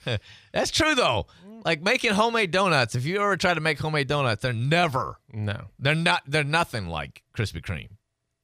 true though. Like making homemade donuts. If you ever try to make homemade donuts, they're never no. no. They're not they're nothing like Krispy Kreme.